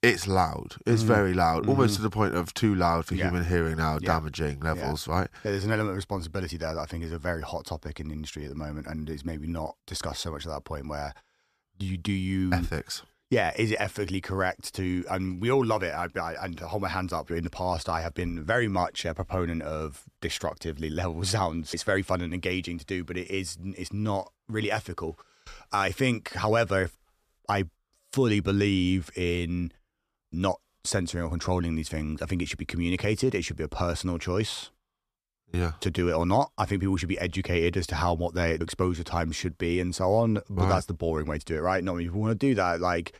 It's loud. It's very loud, mm-hmm. almost to the point of too loud for yeah. human hearing. Now, yeah. damaging levels. Yeah. Right. Yeah, there's an element of responsibility there that I think is a very hot topic in the industry at the moment, and is maybe not discussed so much at that point. Where do you do you ethics? Yeah, is it ethically correct to? And we all love it. I, I, and to hold my hands up. In the past, I have been very much a proponent of destructively level sounds. It's very fun and engaging to do, but it is. It's not really ethical. I think, however, if I fully believe in. Not censoring or controlling these things, I think it should be communicated. It should be a personal choice, yeah to do it or not. I think people should be educated as to how what their exposure time should be, and so on, but right. that's the boring way to do it right, not many people want to do that like